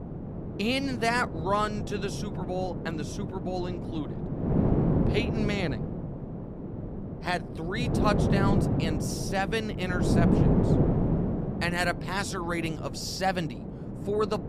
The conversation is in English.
In that run to the Super Bowl and the Super Bowl included, Peyton Manning. Had three touchdowns and seven interceptions, and had a passer rating of 70 for the